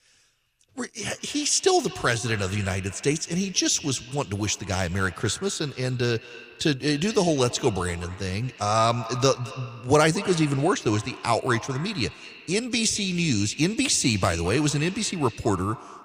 he's still the president of the United States, and he just was wanting to wish the guy a merry Christmas and and to uh, to do the whole "Let's Go Brandon" thing. Um, the what I think was even worse though was the outrage from the media. NBC News, NBC, by the way, was an NBC reporter